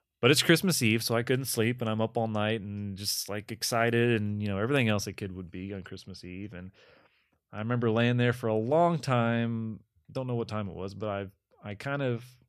But it's Christmas Eve, so I couldn't sleep, and I'm up all night, and just like excited, and you know everything else a kid would be on Christmas Eve. And I remember laying there for a long time. Don't know what time it was, but I I kind of